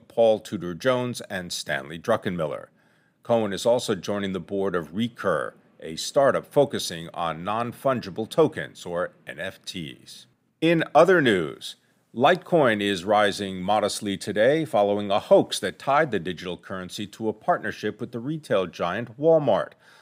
Paul Tudor Jones and Stanley Druckenmiller. Cohen is also joining the board of Recur, a startup focusing on non fungible tokens or NFTs. In other news, Litecoin is rising modestly today following a hoax that tied the digital currency to a partnership with the retail giant Walmart.